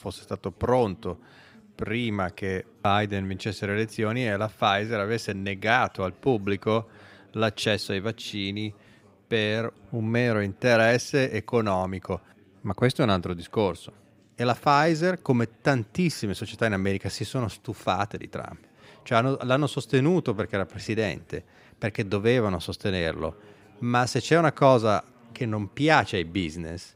fosse stato pronto prima che Biden vincesse le elezioni e la Pfizer avesse negato al pubblico l'accesso ai vaccini per un mero interesse economico. Ma questo è un altro discorso. E la Pfizer, come tantissime società in America, si sono stufate di Trump. Cioè hanno, l'hanno sostenuto perché era presidente, perché dovevano sostenerlo. Ma se c'è una cosa che non piace ai business,